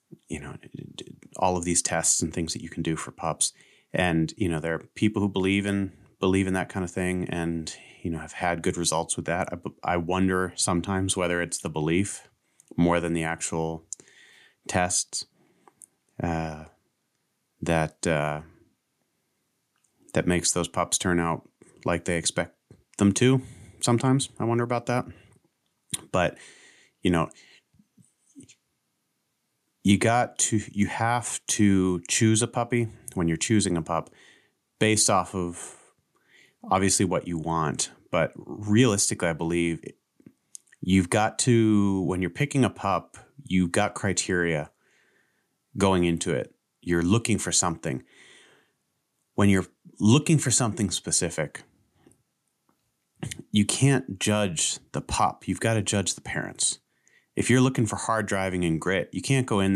you know, all of these tests and things that you can do for pups. And, you know, there are people who believe in, believe in that kind of thing. And, you know, have had good results with that. I, I wonder sometimes whether it's the belief more than the actual tests uh, that, uh, that makes those pups turn out, like they expect them to sometimes. i wonder about that. but, you know, you got to, you have to choose a puppy when you're choosing a pup based off of obviously what you want, but realistically i believe you've got to, when you're picking a pup, you've got criteria going into it. you're looking for something. when you're looking for something specific, you can't judge the pup you've got to judge the parents if you're looking for hard driving and grit you can't go in